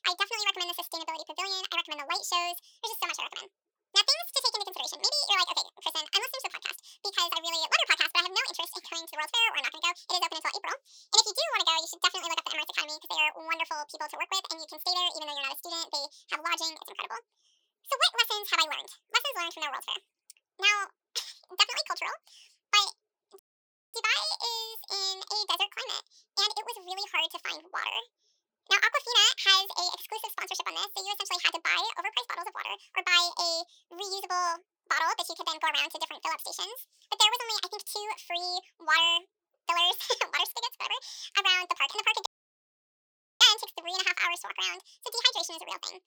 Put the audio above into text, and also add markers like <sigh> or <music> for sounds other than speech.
I definitely recommend the Sustainability Pavilion. I recommend the light shows. There's just so much I recommend. Now, things to take into consideration. Maybe you're like, okay, Kristen, I'm listening to the podcast because I really love your podcast, but I have no interest in going to the World's Fair or I'm not going to go. It is open until April. And if you do want to go, you should definitely look up the Emirates Academy because they are wonderful people to work with. And you can stay there even though you're not a student. They have lodging, it's incredible. So, what lessons have I learned? Lessons learned from their World's Fair. Now, <laughs> definitely cultural, but Dubai is in a desert climate and it was really hard to find water now aquafina has a exclusive sponsorship on this so you essentially had to buy overpriced bottles of water or buy a reusable bottle that you could then go around to different fill up stations but there was only i think two free water fillers <laughs> water spigots whatever around the park and the park again takes three and a half hours to walk around so dehydration is a real thing